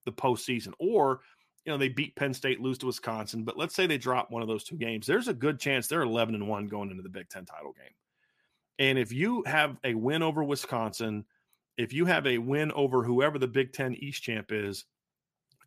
the postseason. Or, you know, they beat Penn State, lose to Wisconsin. But let's say they drop one of those two games. There's a good chance they're 11 and one going into the Big Ten title game. And if you have a win over Wisconsin, if you have a win over whoever the Big Ten East champ is.